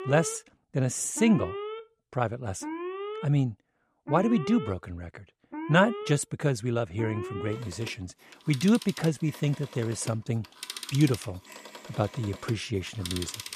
less than a single private lesson. I mean, why do we do Broken Record? Not just because we love hearing from great musicians, we do it because we think that there is something beautiful about the appreciation of music.